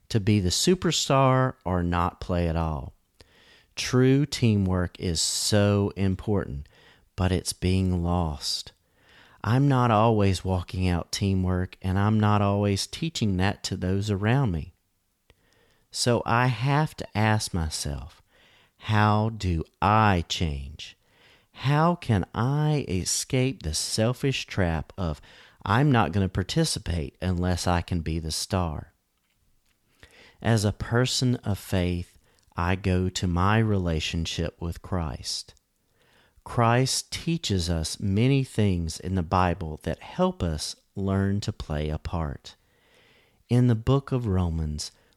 to be the superstar or not play at all. True teamwork is so important, but it's being lost. I'm not always walking out teamwork, and I'm not always teaching that to those around me. So I have to ask myself how do I change? How can I escape the selfish trap of I'm not going to participate unless I can be the star? As a person of faith, I go to my relationship with Christ. Christ teaches us many things in the Bible that help us learn to play a part in the book of Romans.